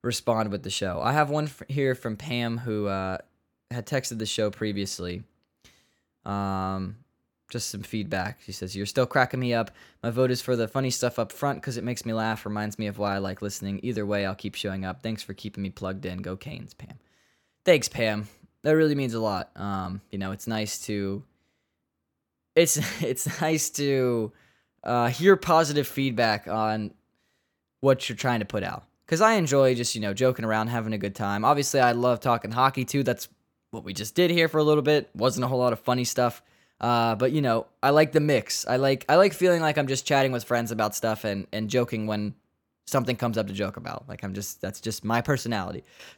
respond with the show. I have one here from Pam who uh, had texted the show previously. Um, just some feedback. She says, You're still cracking me up. My vote is for the funny stuff up front because it makes me laugh, reminds me of why I like listening. Either way, I'll keep showing up. Thanks for keeping me plugged in. Go Canes, Pam. Thanks, Pam that really means a lot um, you know it's nice to it's it's nice to uh, hear positive feedback on what you're trying to put out because i enjoy just you know joking around having a good time obviously i love talking hockey too that's what we just did here for a little bit wasn't a whole lot of funny stuff uh but you know i like the mix i like i like feeling like i'm just chatting with friends about stuff and and joking when something comes up to joke about like i'm just that's just my personality.